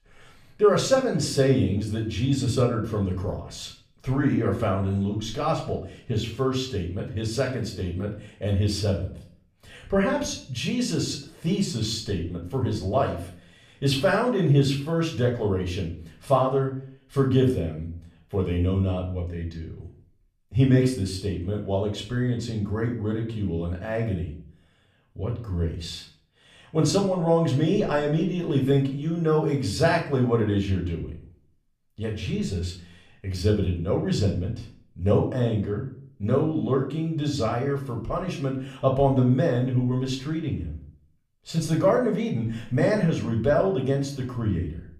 There are seven sayings that Jesus uttered from the cross. Three are found in Luke's gospel his first statement, his second statement, and his seventh. Perhaps Jesus' thesis statement for his life is found in his first declaration, Father, forgive them, for they know not what they do. He makes this statement while experiencing great ridicule and agony. What grace! When someone wrongs me, I immediately think you know exactly what it is you're doing. Yet Jesus exhibited no resentment, no anger, no lurking desire for punishment upon the men who were mistreating him. Since the Garden of Eden, man has rebelled against the Creator.